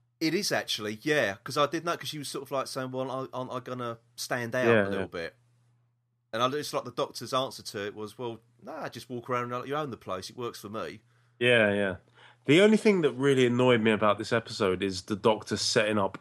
It is actually, yeah, because I did that because she was sort of like saying, "Well, aren't I gonna stand out yeah, a little yeah. bit?" And it's like the doctor's answer to it was, well, nah, just walk around and you own the place. It works for me. Yeah, yeah. The only thing that really annoyed me about this episode is the doctor setting up